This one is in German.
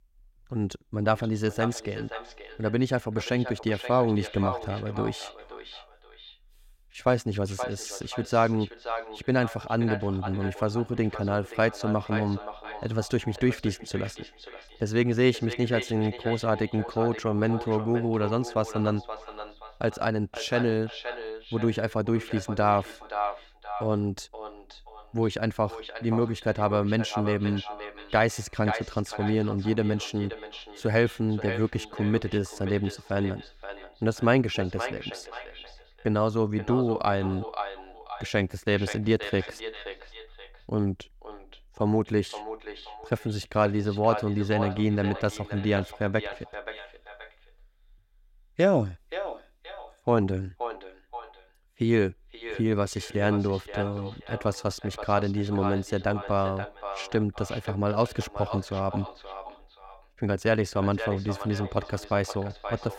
Und man darf an diese Essenz gehen. Und da bin ich einfach beschenkt durch die Erfahrung, die ich gemacht habe, durch. Ich weiß nicht, was es ist. Ich würde sagen, ich bin einfach angebunden und ich versuche den Kanal frei zu machen, um etwas durch mich durchfließen zu lassen. Deswegen sehe ich mich nicht als den großartigen Coach oder Mentor, Guru oder sonst was, sondern als einen Channel, wodurch ich einfach durchfließen darf und wo ich einfach die Möglichkeit habe, Menschenleben geisteskrank zu transformieren und jedem Menschen zu helfen, der wirklich committed ist, sein Leben zu verändern. Und das ist mein Geschenk des Lebens genauso wie du ein Geschenk des Lebens in dir trägst. Und vermutlich treffen sich gerade diese Worte und diese Energien, damit das auch in dir einfach erweckt wird. Ja. Freunde, viel, viel, was ich lernen durfte, etwas, was mich gerade in diesem Moment sehr dankbar stimmt, das einfach mal ausgesprochen zu haben. Ich bin ganz ehrlich, so am Anfang von diesem Podcast war ich so, what the